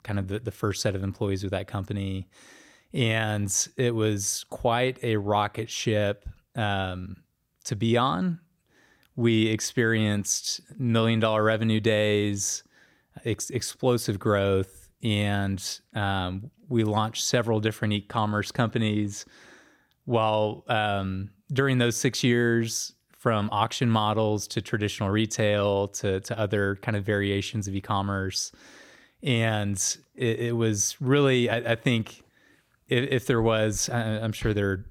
kind of the, the first set of employees with that company. And it was quite a rocket ship um, to be on. We experienced million dollar revenue days, ex- explosive growth. And um, we launched several different e-commerce companies while um, during those six years, from auction models to traditional retail to to other kind of variations of e-commerce, and it, it was really I, I think if, if there was I, I'm sure there